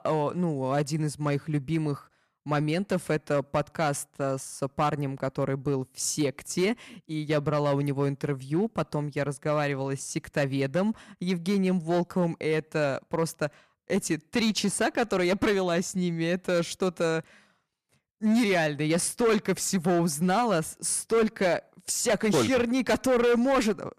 э, ну, один из моих любимых моментов. Это подкаст с парнем, который был в секте, и я брала у него интервью. Потом я разговаривала с сектоведом Евгением Волковым. И это просто эти три часа, которые я провела с ними, это что-то нереальное. Я столько всего узнала, столько всякой сколько? херни, которая может...